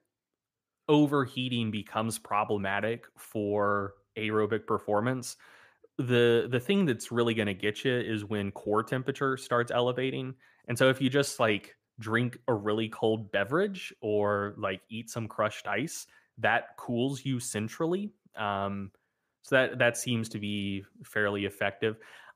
overheating becomes problematic for aerobic performance, the the thing that's really going to get you is when core temperature starts elevating. And so, if you just like drink a really cold beverage or like eat some crushed ice, that cools you centrally. Um, so that that seems to be fairly effective.